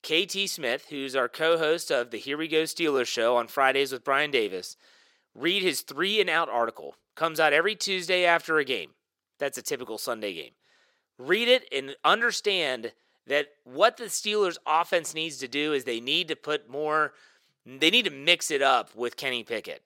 KT Smith, who's our co host of the Here We Go Steelers show on Fridays with Brian Davis. Read his three and out article. Comes out every Tuesday after a game. That's a typical Sunday game. Read it and understand that what the Steelers' offense needs to do is they need to put more, they need to mix it up with Kenny